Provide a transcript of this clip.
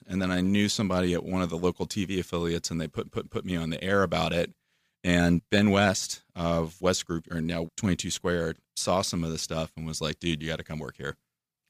And then I knew somebody at one of the local TV affiliates and they put me on the air about it. And Ben West of West Group, or now 22 Squared, saw some of the stuff and was like, dude, you got to come work here.